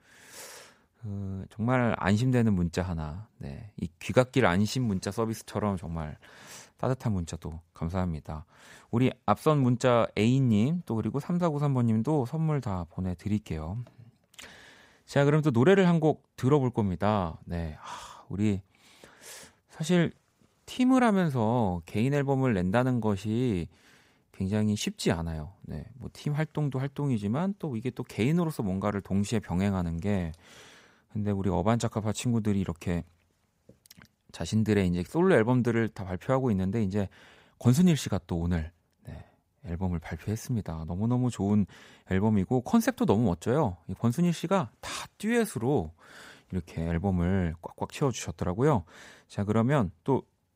으, 정말 안심되는 문자 하나. 네. 이 귀갓길 안심 문자 서비스처럼 정말 따뜻한 문자도 감사합니다. 우리 앞선 문자 A님, 또 그리고 3493번님도 선물 다 보내드릴게요. 자, 그럼 또 노래를 한곡 들어볼 겁니다. 네. 하, 우리 사실 팀을 하면서 개인 앨범을 낸다는 것이 굉장히 쉽지 않아요. 네. 뭐팀 활동도 활동이지만 또 이게 또 개인으로서 뭔가를 동시에 병행하는 게 근데 우리 어반 자카파 친구들이 이렇게 자신들의 이제 솔로 앨범들을 다 발표하고 있는데, 이제 권순일 씨가 또 오늘 네, 앨범을 발표했습니다. 너무너무 좋은 앨범이고, 컨셉도 너무 멋져요. 이 권순일 씨가 다 듀엣으로 이렇게 앨범을 꽉꽉 채워주셨더라고요. 자, 그러면 또